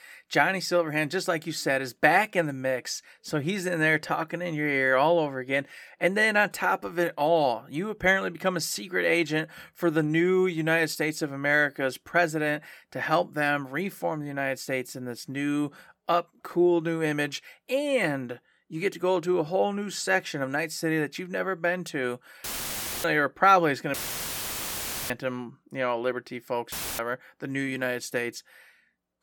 Johnny Silverhand, just like you said, is back in the mix. So he's in there talking in your ear all over again. And then on top of it all, you apparently become a secret agent for the new United States of America's president to help them reform the United States in this new up cool new image and. You get to go to a whole new section of Night City that you've never been to. apparently or probably is going Phantom, you know, Liberty folks whatever, the new United States.